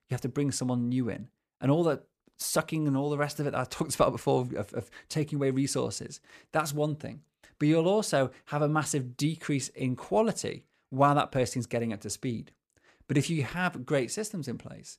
you have to bring someone new in. And all that sucking and all the rest of it that I talked about before of, of taking away resources, that's one thing. But you'll also have a massive decrease in quality while that person's getting up to speed. But if you have great systems in place,